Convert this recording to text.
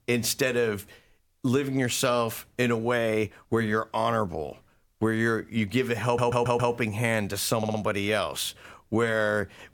Instead of living yourself in a way where you're honorable, where you you give a helping hand to somebody else, where